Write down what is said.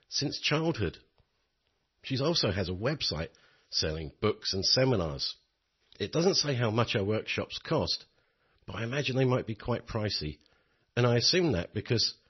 since childhood. She also has a website selling books and seminars. It doesn't say how much her workshops cost, but I imagine they might be quite pricey, and I assume that because